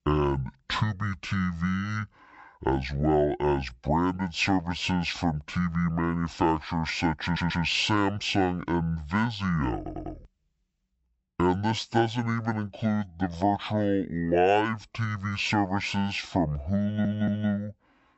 And Tubi TV, as well as branded services from TV manufacturers such as Samsung and Vizio, and this doesn't even include the virtual live TV services from Hulu,